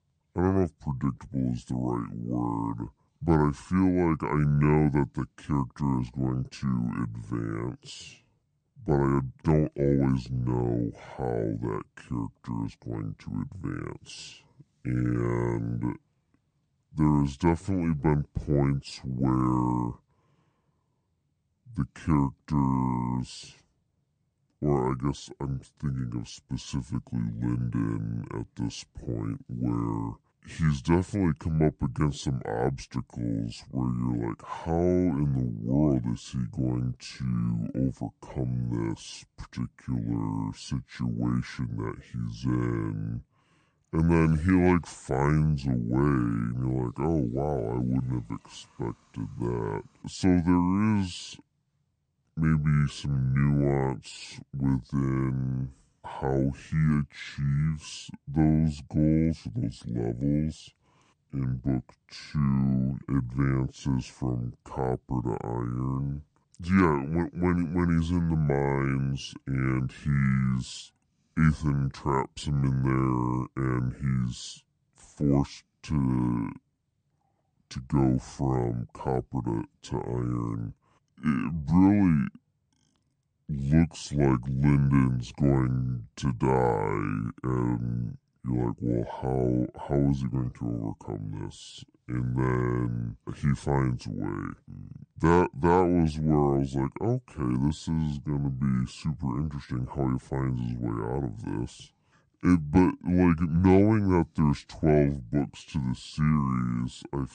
I don't know if predictable is the right word, but I feel like I know that the character is going to advance, but I don't always know how that character is going to advance. And there has definitely been points where the characters or I guess I'm thinking of specifically Linden at this point where he's definitely come up against some obstacles where you're like how in the world is he going to overcome this particular situation that he's in and then he like finds a way and you're like oh wow I wouldn't have expected that so there is maybe some nuance within how he achieves those goals or those levels in book 2 advances from copper to iron yeah when when when he's in the mines and he's ethan traps him in there and he's forced to to go from copper to, to iron it really looks like lyndon's going to die and you're like well how, how is he going to overcome this and then he finds a way that that was where i was like okay this is going to be super interesting how he finds his way out of this it, but like knowing that there's 12 books to the series i